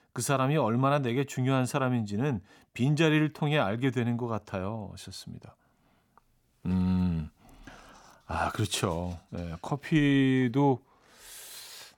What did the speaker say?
그 사람이 얼마나 내게 중요한 사람인지는 빈자리를 통해 알게 되는 것 같아요. 하셨습니다. 음. 아 그렇죠. 네, 커피도